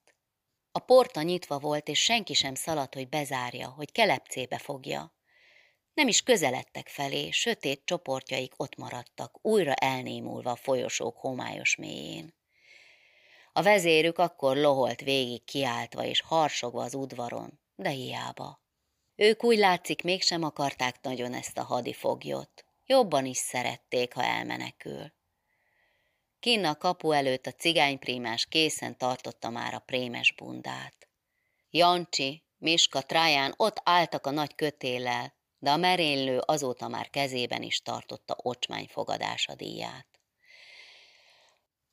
A porta nyitva volt, és senki sem szaladt, hogy bezárja, hogy kelepcébe fogja. Nem is közeledtek felé, sötét csoportjaik ott maradtak, újra elnémulva a folyosók homályos mélyén. A vezérük akkor loholt végig kiáltva és harsogva az udvaron, de hiába. Ők úgy látszik, mégsem akarták nagyon ezt a hadifoglyot. Jobban is szerették, ha elmenekül. Kinn a kapu előtt a cigányprímás készen tartotta már a prémes bundát. Jancsi, Miska, Tráján ott álltak a nagy kötéllel, de a merénylő azóta már kezében is tartotta ocsmány a díját.